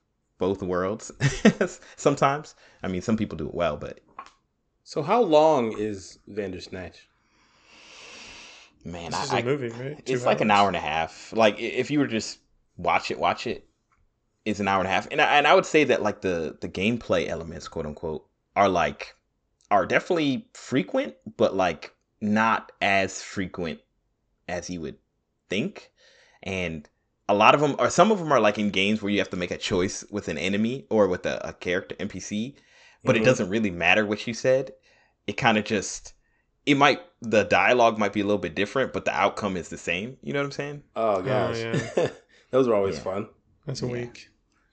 both worlds sometimes. I mean, some people do it well, but. So, how long is Vandersnatch? Man, it's a movie, man. Right? It's like hours? an hour and a half. Like, if you were just watch it, watch it. Is an hour and a half. And I and I would say that like the the gameplay elements, quote unquote, are like are definitely frequent, but like not as frequent as you would think. And a lot of them are some of them are like in games where you have to make a choice with an enemy or with a, a character NPC, but mm-hmm. it doesn't really matter what you said. It kind of just it might the dialogue might be a little bit different, but the outcome is the same. You know what I'm saying? Oh gosh. Oh, yeah. Those are always yeah. fun. That's a yeah. week.